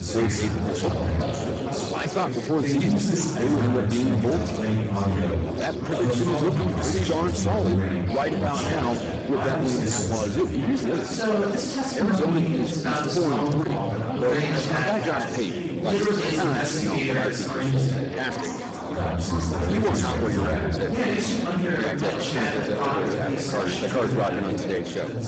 bowl capable football team i thought before the season they would end up being a bowl team that prediction is looking pretty darn solid right about now with that win at wazoo and here's the other thing carter arizona is is four and three but as my guy josh pate likes to say i don't actually know him but i think his show is fantastic you are not where your record says you are yeah exactly 24-7 sports hat that Carter. that car is rocking on today's show